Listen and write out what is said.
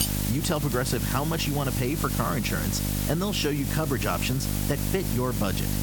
You tell Progressive how much you want to pay for car insurance, and they'll show you coverage options that fit your budget.